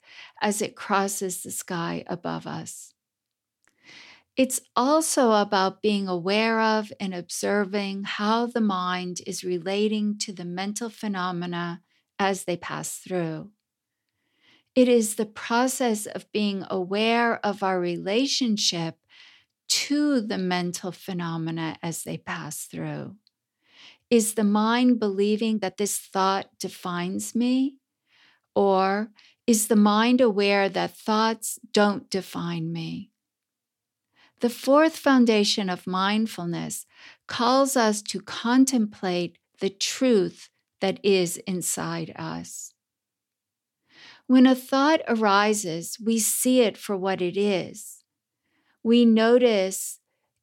as it crosses the sky above us. It's also about being aware of and observing how the mind is relating to the mental phenomena as they pass through. It is the process of being aware of our relationship to the mental phenomena as they pass through. Is the mind believing that this thought defines me? Or is the mind aware that thoughts don't define me? The fourth foundation of mindfulness calls us to contemplate the truth that is inside us. When a thought arises, we see it for what it is. We notice